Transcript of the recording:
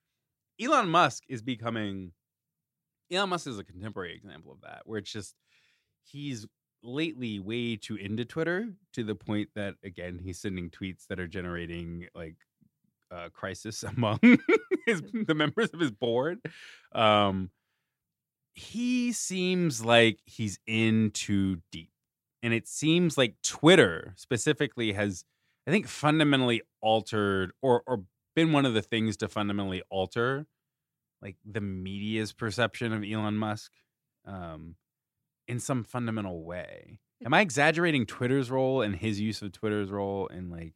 Elon Musk is becoming, Elon Musk is a contemporary example of that where it's just he's lately way too into twitter to the point that again he's sending tweets that are generating like a crisis among his, the members of his board um, he seems like he's in too deep and it seems like twitter specifically has i think fundamentally altered or, or been one of the things to fundamentally alter like the media's perception of elon musk um, in some fundamental way. Am I exaggerating Twitter's role and his use of Twitter's role and